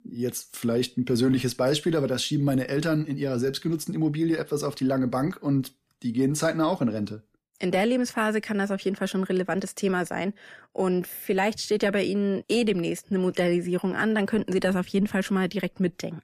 jetzt vielleicht ein persönliches Beispiel, aber das schieben meine Eltern in ihrer selbstgenutzten Immobilie etwas auf die lange Bank und die gehen zeitnah auch in Rente. In der Lebensphase kann das auf jeden Fall schon ein relevantes Thema sein. Und vielleicht steht ja bei Ihnen eh demnächst eine Modellisierung an, dann könnten Sie das auf jeden Fall schon mal direkt